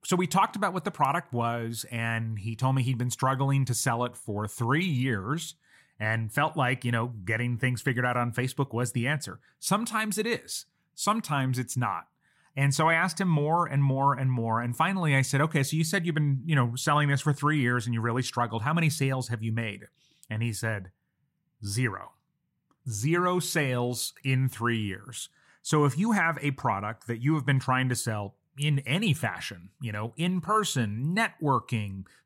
so we talked about what the product was. And he told me he'd been struggling to sell it for three years and felt like, you know, getting things figured out on Facebook was the answer. Sometimes it is, sometimes it's not. And so I asked him more and more and more, and finally I said, "Okay, so you said you've been you know, selling this for three years and you really struggled. How many sales have you made?" And he said, zero, zero Zero sales in three years. So if you have a product that you have been trying to sell in any fashion, you know, in person, networking,